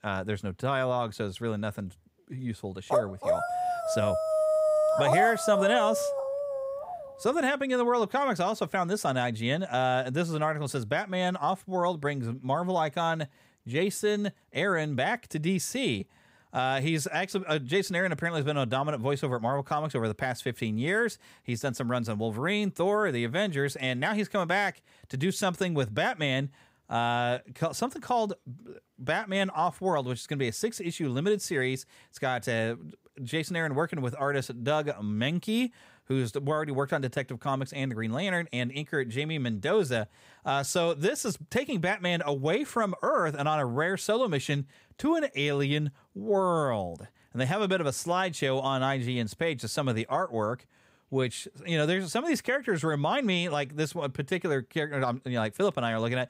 uh, there's no dialogue so it's really nothing useful to share with y'all so but here's something else something happening in the world of comics i also found this on ign uh, this is an article that says batman Offworld brings marvel icon jason aaron back to dc uh, he's actually uh, jason aaron apparently has been a dominant voiceover at marvel comics over the past 15 years he's done some runs on wolverine thor the avengers and now he's coming back to do something with batman uh, something called batman Offworld, which is going to be a six issue limited series it's got uh, Jason Aaron working with artist Doug Menke, who's already worked on Detective Comics and The Green Lantern, and inker Jamie Mendoza. Uh, so, this is taking Batman away from Earth and on a rare solo mission to an alien world. And they have a bit of a slideshow on IGN's page of some of the artwork, which, you know, there's, some of these characters remind me like this one particular character, you know, like Philip and I are looking at,